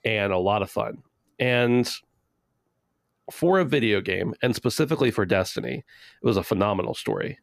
and a lot of fun. And for a video game, and specifically for Destiny, it was a phenomenal story.